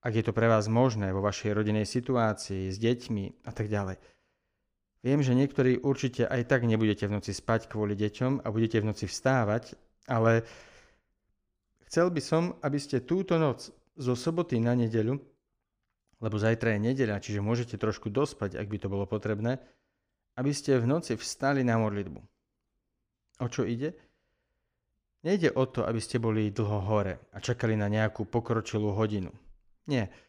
ak je to pre vás možné vo vašej rodinej situácii, s deťmi a tak ďalej. Viem, že niektorí určite aj tak nebudete v noci spať kvôli deťom a budete v noci vstávať, ale Chcel by som, aby ste túto noc zo soboty na nedeľu, lebo zajtra je nedeľa, čiže môžete trošku dospať, ak by to bolo potrebné, aby ste v noci vstali na modlitbu. O čo ide? Nejde o to, aby ste boli dlho hore a čakali na nejakú pokročilú hodinu. Nie,